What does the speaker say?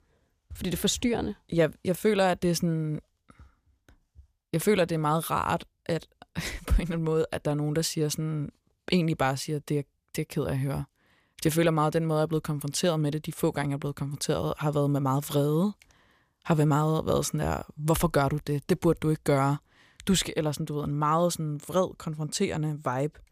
Fordi det er forstyrrende? Jeg, jeg føler, at det er sådan, jeg føler, at det er meget rart, at på en eller anden måde, at der er nogen, der siger sådan, egentlig bare siger, at det, er, det er ked af at høre. Jeg føler meget, at den måde, jeg er blevet konfronteret med det, de få gange, jeg er blevet konfronteret, har været med meget vrede. Har været meget været sådan der, hvorfor gør du det? Det burde du ikke gøre. Du skal, eller sådan, du ved, en meget sådan vred, konfronterende vibe,